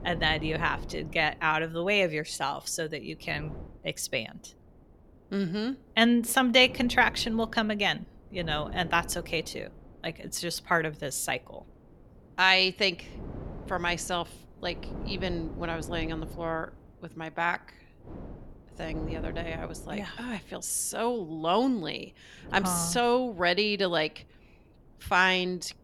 and then you have to get out of the way of yourself so that you can expand. hmm. And someday contraction will come again. You know, and that's okay too. Like, it's just part of this cycle. I think for myself, like, even when I was laying on the floor with my back thing the other day, I was like, yeah. oh, I feel so lonely. I'm Aww. so ready to like find